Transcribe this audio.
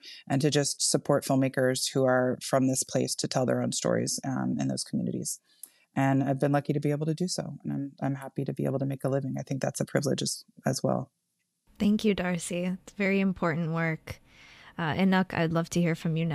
and to just support filmmakers who are from this place to tell their own stories um, in those communities and I've been lucky to be able to do so. And I'm, I'm happy to be able to make a living. I think that's a privilege as, as well. Thank you, Darcy. It's very important work. Uh, Inuk, I'd love to hear from you